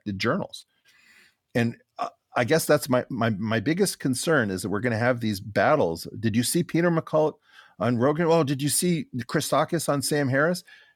journals? And uh, I guess that's my, my my biggest concern is that we're going to have these battles. Did you see Peter McCullough on Rogan? Oh, did you see Chris Aukus on Sam Harris? It it, it